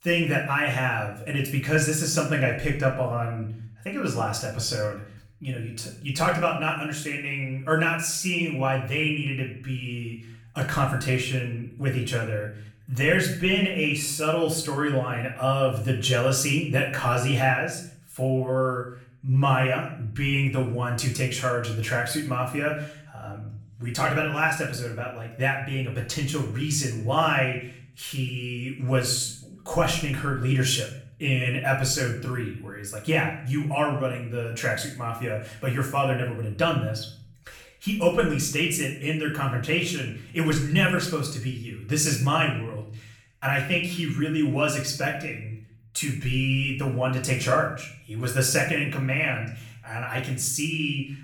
thing that I have and it's because this is something I picked up on I think it was last episode. You know, you t- you talked about not understanding or not seeing why they needed to be a confrontation with each other there's been a subtle storyline of the jealousy that kazi has for maya being the one to take charge of the tracksuit mafia um, we talked about it last episode about like that being a potential reason why he was questioning her leadership in episode three where he's like yeah you are running the tracksuit mafia but your father never would have done this he openly states it in their confrontation it was never supposed to be you this is my world and i think he really was expecting to be the one to take charge he was the second in command and i can see